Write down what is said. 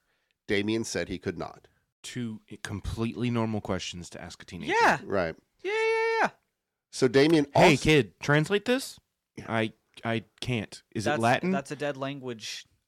Damien said he could not. Two completely normal questions to ask a teenager. Yeah, right. Yeah, yeah, yeah. So, Damien, also- hey, kid, translate this. I, I can't. Is that's, it Latin? That's a dead language.